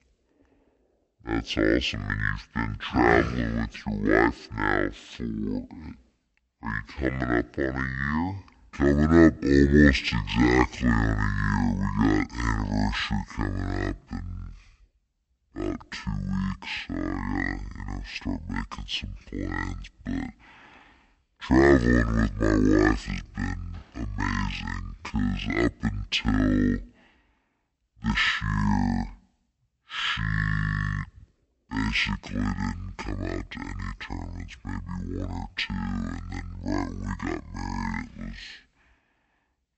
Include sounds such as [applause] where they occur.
That's awesome, and you've been traveling [laughs] with your wife now for. Are you coming up on a year? Coming up, almost exactly on a year. We got anniversary coming up in about two weeks, so I gotta you know start making some plans, but. Traveling with my wife has been amazing because up until this year, she basically didn't come out to any tournaments, maybe one or two. And then right when we got married, it was